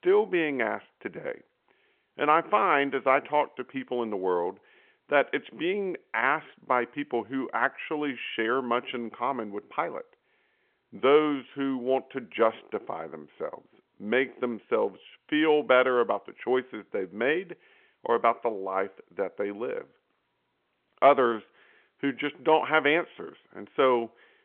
being asked today. And I find as I talk to people in the world that it's being asked by people who actually share much in common with Pilate. Those who want to justify themselves, make themselves feel better about the choices they've made or about the life that they live. Others who just don't have answers. And so,